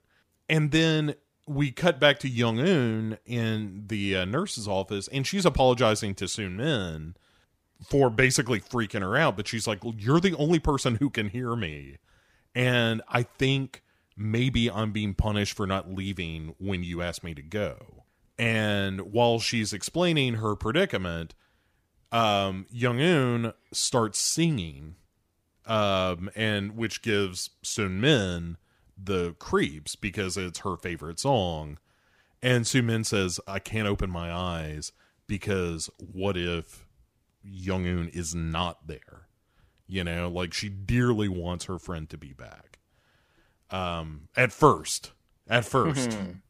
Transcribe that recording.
And then we cut back to Young Un in the uh, nurse's office, and she's apologizing to Soon Min for basically freaking her out, but she's like, well, You're the only person who can hear me. And I think maybe i'm being punished for not leaving when you asked me to go and while she's explaining her predicament um young Un starts singing um and which gives soon min the creeps because it's her favorite song and soon min says i can't open my eyes because what if young Un is not there you know like she dearly wants her friend to be back um at first at first